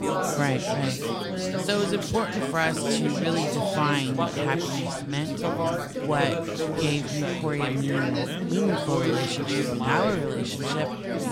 Right, right. So it was important for us to really define what happiness meant, what gave you Corey a meaningful, meaningful relationship in our relationship,